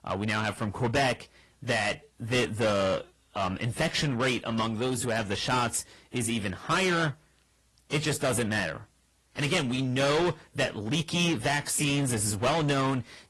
uh, we now have from Quebec, that the, the um, infection rate among those who have the shots is even higher. It just doesn't matter and again we know that leaky vaccines this is well known